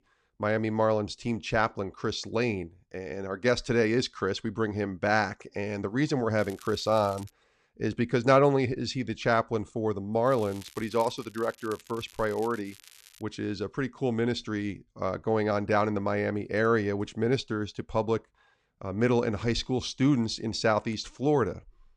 Miami Marlins team chaplain Chris Lane. And our guest today is Chris. We bring him back. And the reason we're having Chris on is because not only is he the chaplain for the Marlins, but he's also the director of First Priority, which is a pretty cool ministry uh, going on down in the Miami area, which ministers to public uh, middle and high school students in Southeast Florida.